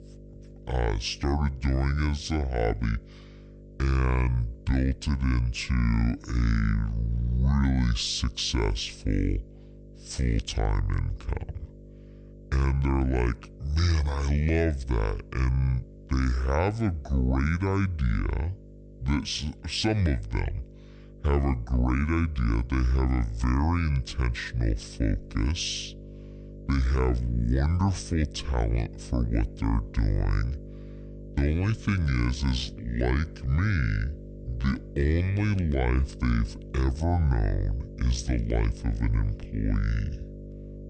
uh, started doing it as a hobby and built it into a really successful full time income. And they're like, man, I love that. And they have a great idea. This, some of them have a great idea they have a very intentional focus they have wonderful talent for what they're doing the only thing is is like me the only life they've ever known is the life of an employee